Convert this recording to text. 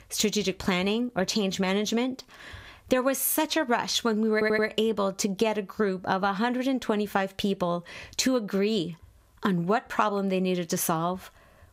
strategic planning, or change management. There was such a rush when we were able to get a group of 125 people to agree on what problem they needed to solve,